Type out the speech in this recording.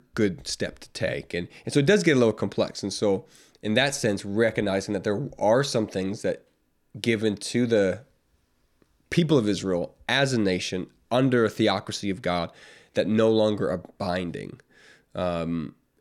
good step to take. And, and so it does get a little complex. And so in that sense, recognizing that there are some things that given to the people of Israel as a nation under a theocracy of God that no longer are binding. Um,